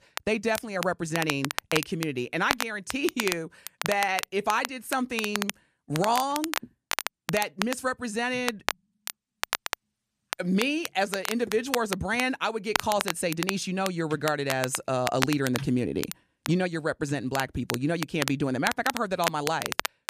they definitely are representing a community and i guarantee you that if i did something wrong that misrepresented me as an individual or as a brand, I would get calls that say, Denise, you know you're regarded as a leader in the community. You know you're representing black people. You know you can't be doing that. Matter of fact, I've heard that all my life.